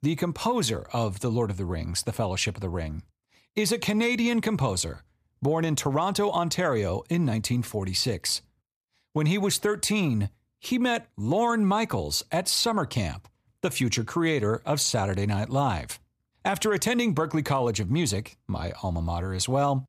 the composer of The Lord of the Rings, The Fellowship of the Ring, is a Canadian composer born in Toronto, Ontario in 1946. When he was 13, he met Lorne Michaels at Summer Camp, the future creator of Saturday Night Live. After attending Berklee College of Music, my alma mater as well,